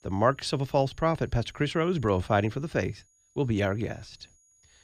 The marks of a false prophet, Pastor Chris Rosebro, Fighting for the Faith, will be our guest.